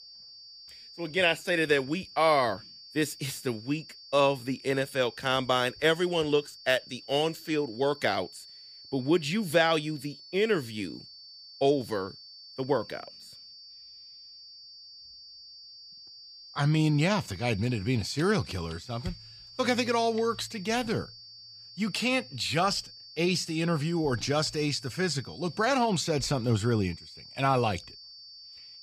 so again i say to that we are this is the week of the nfl combine everyone looks at the on-field workouts but would you value the interview over the workouts I mean, yeah, if the guy admitted to being a serial killer or something, look, I think it all works together. You can't just ace the interview or just ace the physical. Look, Brad Holmes said something that was really interesting and I liked it.